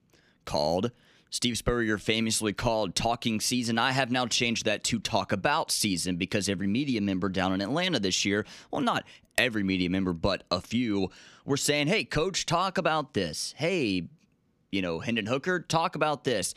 called Steve Spurrier famously called talking season. I have now changed that to talk about season because every media member down in Atlanta this year, well not every media member, but a few were saying, "Hey, coach talk about this. Hey, you know, Hendon Hooker, talk about this."